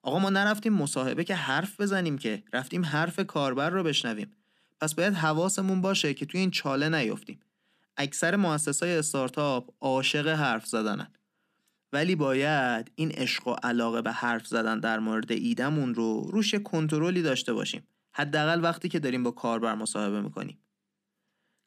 آقا ما نرفتیم مصاحبه که حرف بزنیم که رفتیم حرف کاربر رو بشنویم پس باید حواسمون باشه که توی این چاله نیفتیم. اکثر مؤسسای استارتاپ عاشق حرف زدنن. ولی باید این عشق و علاقه به حرف زدن در مورد ایدمون رو روش کنترلی داشته باشیم. حداقل وقتی که داریم با کاربر مصاحبه میکنیم.